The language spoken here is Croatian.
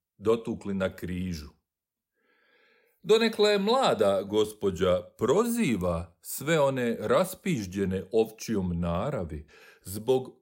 dotukli na križu. Donekle mlada gospođa proziva sve one raspižđene ovčijom naravi, zbog